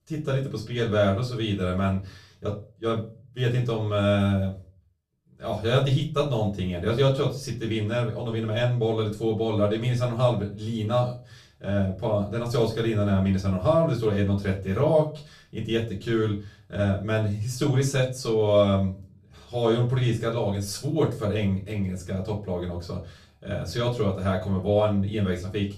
tittar lite på spelvärde och så vidare men jag, jag vet inte om, ja jag har inte hittat någonting. Jag tror att City vinner, om de vinner med en boll eller två bollar. Det är minus en 15 lina på den asiatiska linan, är minus en och en halv. det står 1,30 rak, inte jättekul, men historiskt sett så har ju den politiska lagen svårt för eng- engelska topplagen också. Så jag tror att det här kommer vara en envägstrafik